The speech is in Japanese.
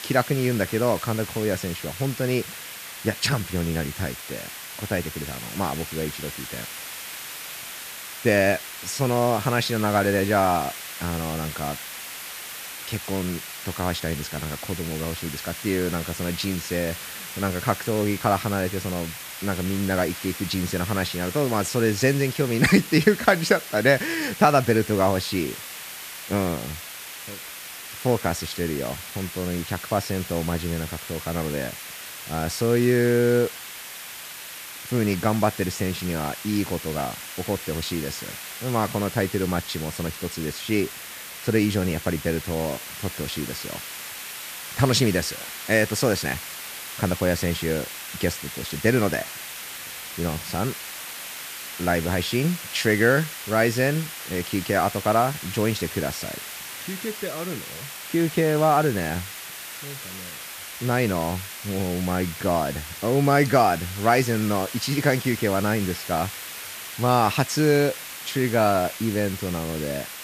気楽に言うんだけど神田浩也選手は本当に「いやチャンピオンになりたい」って答えてくれたの、まあ、僕が一度聞いてでその話の流れでじゃああのなんか結婚とかはしたいんですかなんか子供が欲しいんですかっていうなんかその人生なんか格闘技から離れてその。なんかみんなが生きていく人生の話になると、まあそれ全然興味ないっていう感じだったね。ただベルトが欲しい。うん、フ,ォフォーカスしてるよ。本当に100%真面目な格闘家なので、あそういうふうに頑張ってる選手にはいいことが起こってほしいです。まあこのタイトルマッチもその一つですし、それ以上にやっぱりベルトを取ってほしいですよ。楽しみです。えー、っとそうですね神田小屋選手ゲストとして出るので、皆さん、ライブ配信、Trigger, Ryzen、休憩後からジョインしてください。休憩ってあるの休憩はあるね。なんかねないの ?Oh my god!Oh my god!Ryzen の1時間休憩はないんですかまあ、初、Trigger イベントなので